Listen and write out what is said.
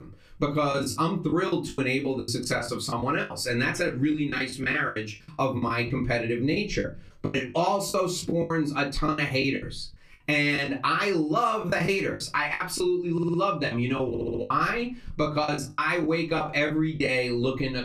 because I'm thrilled to enable the success of someone else and that's a really nice marriage of my competitive nature but it also spawns a ton of haters and I love the haters I absolutely love them you know why because I wake up every day looking to